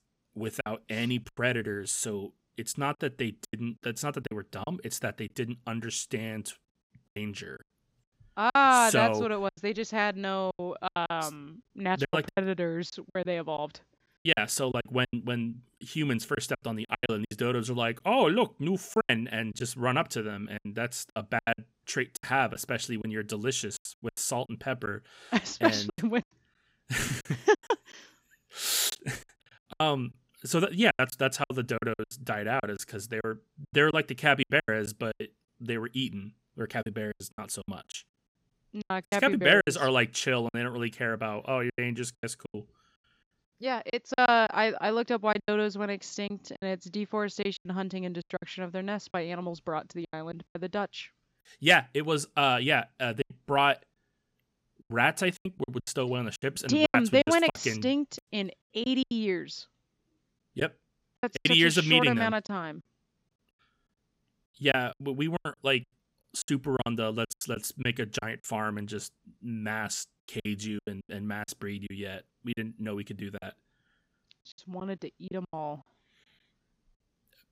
without any predators so it's not that they didn't that's not that they were dumb it's that they didn't understand danger ah so, that's what it was they just had no um natural like predators the, where they evolved yeah so like when when humans first stepped on the island these dodos are like oh look new friend and just run up to them and that's a bad trait to have especially when you're delicious with salt and pepper especially and... when um so that, yeah, that's that's how the dodos died out is because they were they're like the capybaras, but they were eaten. Where capybaras not so much. No, nah, because capybaras. capybaras are like chill and they don't really care about. Oh, you're dangerous. guess cool. Yeah, it's uh, I, I looked up why dodos went extinct and it's deforestation, hunting, and destruction of their nests by animals brought to the island by the Dutch. Yeah, it was uh, yeah, uh, they brought rats. I think would, would still win on the ships and Damn, rats. Damn, they just went fucking... extinct in eighty years yep that's 80 such years a of meeting short amount though. of time yeah but we weren't like super on the let's let's make a giant farm and just mass cage you and, and mass breed you yet we didn't know we could do that just wanted to eat them all